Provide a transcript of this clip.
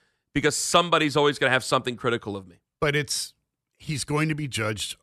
because somebody's always going to have something critical of me. But it's he's going to be judged